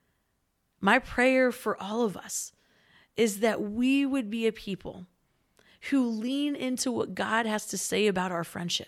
my prayer for all of us is that we would be a people who lean into what God has to say about our